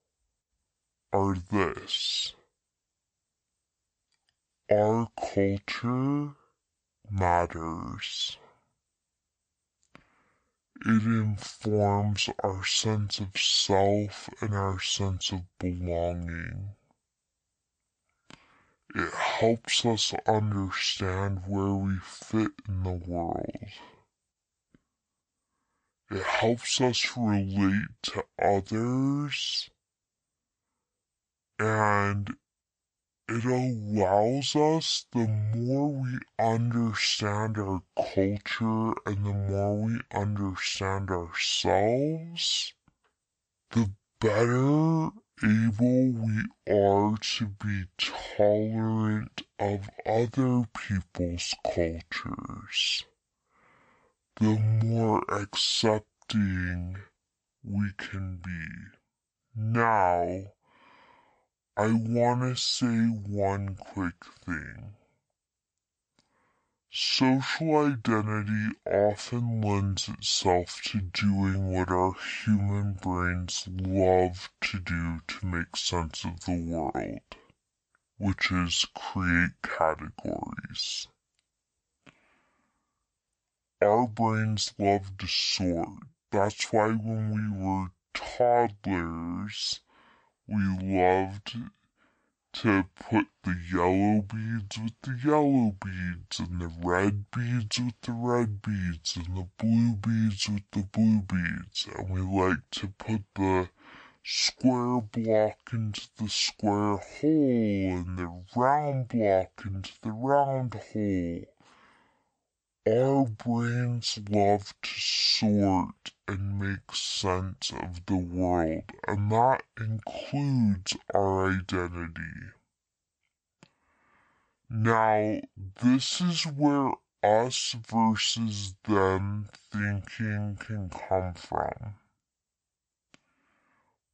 are this our culture matters, it informs our sense of self and our sense of belonging. It helps us understand where we fit in the world. It helps us relate to others. And it allows us, the more we understand our culture and the more we understand ourselves, the better able we are to be tolerant of other people's cultures, the more accepting we can be. Now, I want to say one quick thing. Social identity often lends itself to doing what our human brains love to do to make sense of the world, which is create categories. Our brains love to sort. That's why when we were toddlers, we loved to put the yellow beads with the yellow beads and the red beads with the red beads and the blue beads with the blue beads, and we liked to put the square block into the square hole and the round block into the round hole. Our brains love to sort and make sense of the world, and that includes our identity. Now, this is where us versus them thinking can come from.